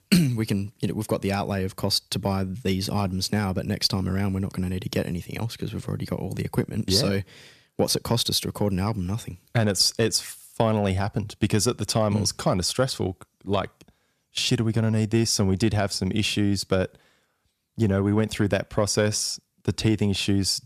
we can, you know, we've got the outlay of cost to buy these items now, but next time around we're not going to need to get anything else because we've already got all the equipment. Yeah. So, what's it cost us to record an album? Nothing, and it's it's. Finally happened because at the time it was kind of stressful. Like, shit, are we going to need this? And we did have some issues, but you know, we went through that process. The teething issues